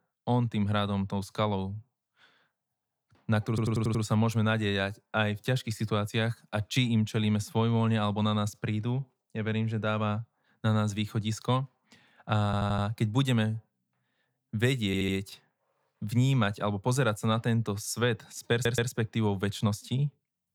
on tým hradom, tou skalou, na ktorú sa môžeme nádejať aj v ťažkých situáciách. A či im čelíme svojvoľne, alebo na nás prídu, ja verím, že dáva na nás východisko. A keď budeme vedieť, vnímať alebo pozerať sa na tento svet s perspektívou väčšnosti,